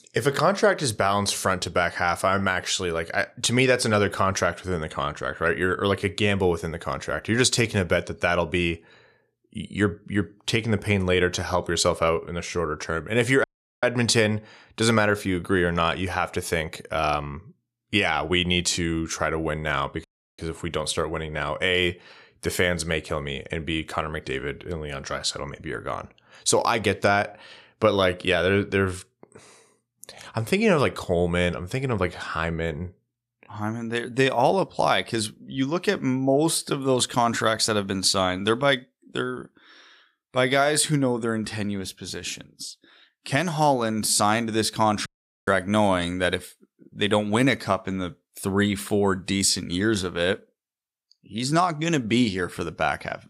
If a contract is balanced front to back half, I'm actually like, I, to me, that's another contract within the contract, right? You're, or like a gamble within the contract. You're just taking a bet that that'll be, you're, you're taking the pain later to help yourself out in the shorter term. And if you're Edmonton, doesn't matter if you agree or not, you have to think, um, yeah, we need to try to win now because if we don't start winning now, a the fans may kill me, and b Connor McDavid and Leon Draisaitl maybe are gone. So I get that, but like, yeah, they're they're. I'm thinking of like Coleman. I'm thinking of like Hyman, Hyman. I they they all apply because you look at most of those contracts that have been signed. They're by they're by guys who know they're in tenuous positions. Ken Holland signed this contract knowing that if they don't win a cup in the Three, four decent years of it. He's not going to be here for the back half